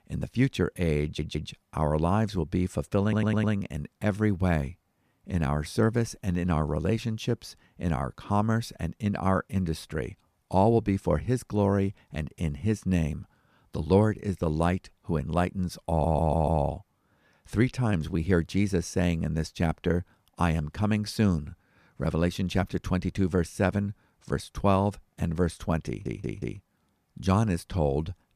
In the future age, our lives will be fulfilling in every way: in our service and in our relationships, in our commerce and in our industry, all will be for his glory and in his name. The Lord is the light who enlightens all. 3 times we hear Jesus saying in this chapter, I am coming soon. Revelation chapter 22 verse 7, verse 12, and verse 20. John is told